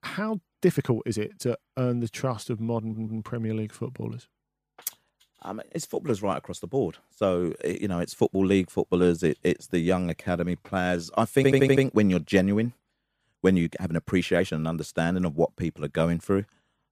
How difficult is it to earn the trust of modern Premier League footballers? I mean, it's footballers right across the board. So you know, it's football league footballers. It, it's the young academy players. I think when you're genuine, when you have an appreciation and understanding of what people are going through, uh,